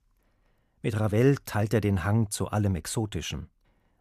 Mit Ravel teilt er den Hang zu allem Exotischen.